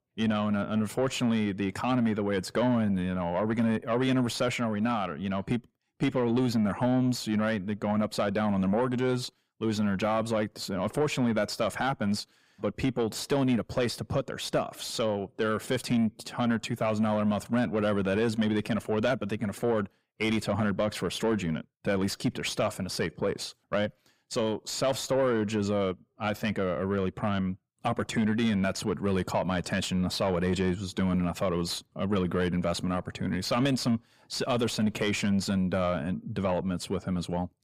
you know, and, and unfortunately the economy the way it's going, you know, are we going to are we in a recession or are we not? Or, you know, people People are losing their homes, you know, right? They're going upside down on their mortgages, losing their jobs. Like, you know, unfortunately, that stuff happens. But people still need a place to put their stuff. So, there are fifteen hundred, two thousand dollars a month rent, whatever that is. Maybe they can't afford that, but they can afford eighty to hundred bucks for a storage unit to at least keep their stuff in a safe place, right? So, self storage is a, I think, a, a really prime opportunity and that's what really caught my attention i saw what aj's was doing and i thought it was a really great investment opportunity so i'm in some other syndications and uh, and developments with him as well